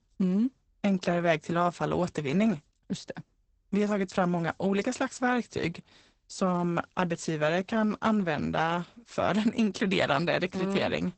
mm. Enklare väg till avfall och återvinning. Just det. Vi har tagit fram många olika slags verktyg som arbetsgivare kan använda för en inkluderande rekrytering. Mm.